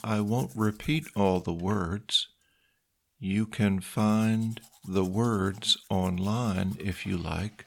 I won't repeat all the words. You can find the words online if you like